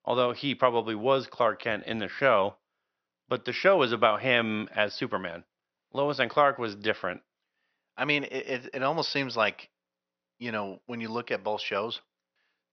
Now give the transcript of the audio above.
although he probably was clark kent in the show but the show is about him as superman Lois and Clark was different i mean it it, it almost seems like you know when you look at both shows